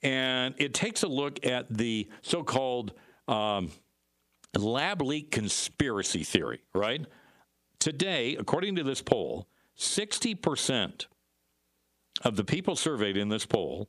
and it takes a look at the so-called. Um, Lab leak conspiracy theory, right? Today, according to this poll, 60% of the people surveyed in this poll